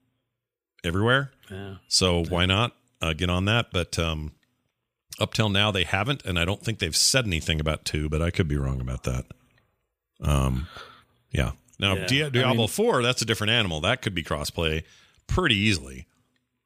everywhere. Yeah. So Damn. why not uh get on that? But, um, up till now, they haven't, and I don't think they've said anything about two, but I could be wrong about that. Um, yeah. Now yeah. Di- Diablo I mean, Four—that's a different animal. That could be cross-play pretty easily